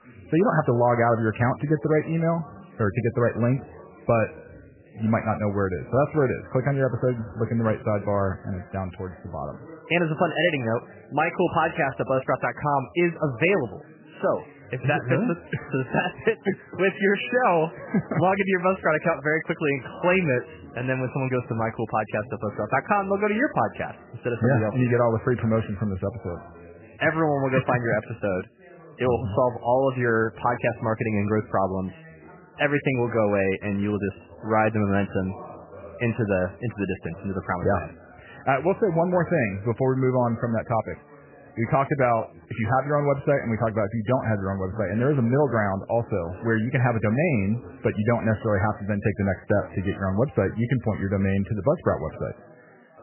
So you don't have to log out of your account to get the right email or to get the right link, but you might not know where it is. So that's where it is. Click on your episode, look in the right sidebar, and it's down towards the bottom. And as a fun editing note, mycoolpodcast.buzzsprout.com is available. So if, is really? with, so if that fits with so that fits with your show, log into your Buzzsprout account very quickly and claim it. And then when someone goes to mycoolpodcast they'll go to your podcast instead of somebody yeah, else's. And you get all the free promotion from this episode. Everyone will go find your episode. It will solve all of your podcast marketing and growth problems. Everything will go away, and you will just ride the momentum into the into the distance, into the promised land. Uh, We'll say one more thing before we move on from that topic. We talked about if you have your own website, and we talked about if you don't have your own website, and there is a middle ground also where you can have a domain, but you don't necessarily have to then take the next step to get your own website. You can point your domain to the Buzzsprout website,